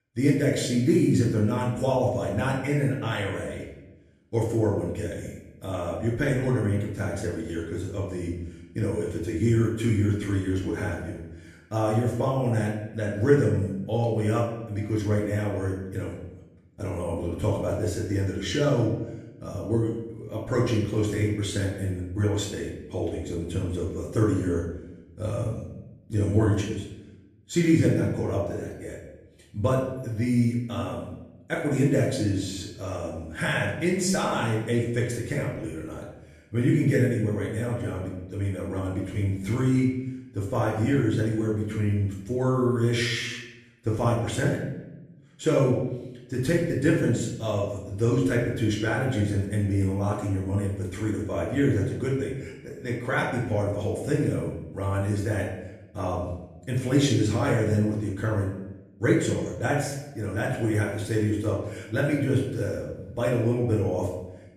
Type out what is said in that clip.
the index CDs, if they're non qualified, not in an IRA or 401k, uh, you're paying ordinary income tax every year because of the you know if it's a year, two years, three years, what have you, uh, you're following that that rhythm all the way up, and because right now we're at you know. I don't know. I was going to talk about this at the end of the show. Uh, we're approaching close to 8% in real estate holdings I mean, in terms of 30 uh, year um, you know, mortgages. CDs have not caught up to that yet. But the um, equity indexes um, have inside a fixed account, believe it or not. I mean, you can get anywhere right now, John, be- I mean, around uh, between three to five years, anywhere between four ish to 5%. So, to take the difference of those type of two strategies and, and being locking your money up for three to five years, that's a good thing. The, the crappy part of the whole thing, though, know, Ron, is that um, inflation is higher than what the current rates are. That's you know that's where you have to say to yourself, let me just uh, bite a little bit off